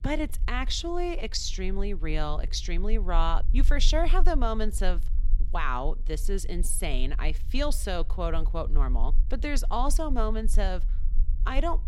But it's actually extremely real, extremely raw. You for sure have the moments of, Wow, this is insane. I feel so quote unquote normal. But there's also moments of, I don't